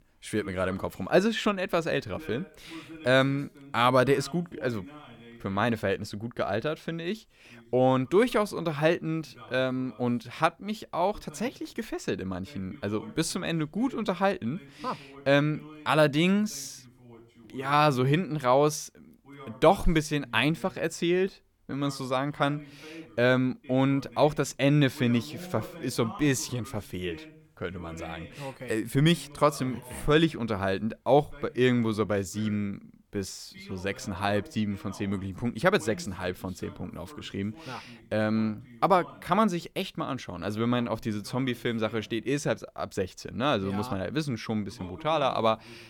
schwirrt mir gerade im Kopf rum. Also schon ein etwas älterer Film. Ähm, aber der ist gut, also für meine Verhältnisse gut gealtert, finde ich. Und durchaus unterhaltend ähm, und hat mich auch tatsächlich gefesselt in manchen. Also bis zum Ende gut unterhalten. Ah. Ähm, allerdings, ja, so hinten raus doch ein bisschen einfach erzählt, wenn man es so sagen kann. Ähm, und auch das Ende finde ich ist so ein bisschen verfehlt, könnte man sagen. Okay. Äh, für mich trotzdem okay. völlig unterhaltend, auch bei, irgendwo so bei sieben bis so sechseinhalb, sieben von zehn möglichen Punkten. Ich habe jetzt sechseinhalb von zehn Punkten aufgeschrieben. Ja. Ähm, aber kann man sich echt mal anschauen. Also, wenn man auf diese Zombie-Film-Sache steht, ist es halt ab sechzehn. Ne? Also, ja. muss man halt wissen, schon ein bisschen brutaler, aber